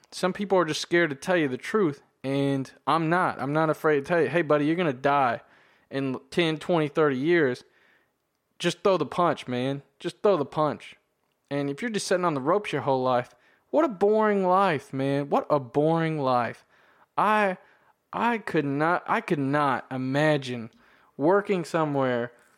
some people are just scared to tell you the truth and i'm not i'm not afraid to tell you hey buddy you're gonna die in 10 20 30 years just throw the punch man just throw the punch and if you're just sitting on the ropes your whole life what a boring life man what a boring life i i could not i could not imagine working somewhere